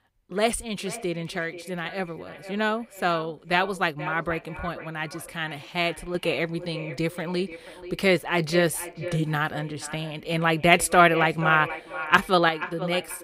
Less interested in church than I ever was, you know? So that was like my breaking point when I just kind of had to look at everything differently because I just did not understand. And like that started like my, I feel like the next